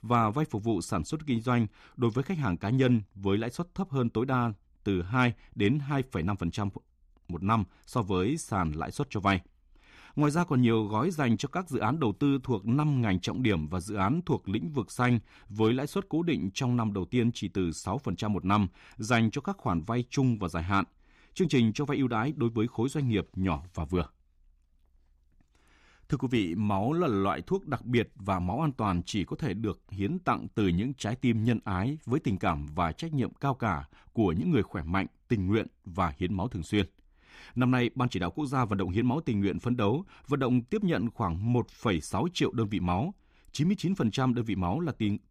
và vay phục vụ sản xuất kinh doanh đối với khách hàng cá nhân với lãi suất thấp hơn tối đa từ 2 đến 2,5% một năm so với sàn lãi suất cho vay. Ngoài ra còn nhiều gói dành cho các dự án đầu tư thuộc 5 ngành trọng điểm và dự án thuộc lĩnh vực xanh với lãi suất cố định trong năm đầu tiên chỉ từ 6% một năm dành cho các khoản vay chung và dài hạn. Chương trình cho vay ưu đãi đối với khối doanh nghiệp nhỏ và vừa. Thưa quý vị, máu là loại thuốc đặc biệt và máu an toàn chỉ có thể được hiến tặng từ những trái tim nhân ái với tình cảm và trách nhiệm cao cả của những người khỏe mạnh, tình nguyện và hiến máu thường xuyên. Năm nay, ban chỉ đạo quốc gia vận động hiến máu tình nguyện phấn đấu vận động tiếp nhận khoảng 1,6 triệu đơn vị máu, 99% đơn vị máu là tình